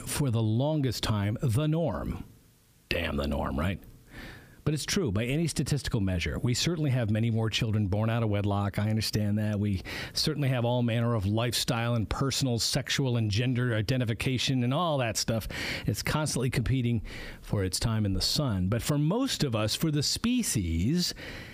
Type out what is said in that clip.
for the longest time the norm damn the norm right but it's true by any statistical measure we certainly have many more children born out of wedlock i understand that we certainly have all manner of lifestyle and personal sexual and gender identification and all that stuff it's constantly competing or it's time in the sun, but for most of us, for the species,